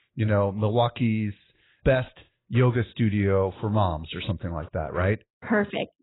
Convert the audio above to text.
you know, Milwaukee's best yoga studio for moms or something like that, right? Perfect.